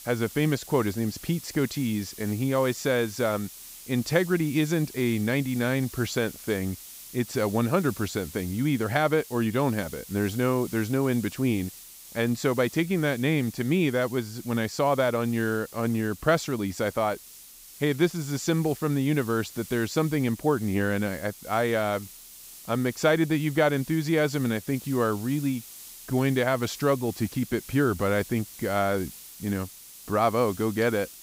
has a famous quote, his name's Pete Scotese. And he always says, um, integrity, isn't a 99% thing. It's a 100% thing. You either have it or you don't have it. And there's no, there's no in between. And so by taking that name to me, that was when I saw that on your, on your press release, I thought, Hey, this is a symbol from the universe that there's something important here. And I, I, I uh, I'm excited that you've got enthusiasm and I think you are really going to have a struggle to keep it pure. But I think, uh, you know, bravo, go get it.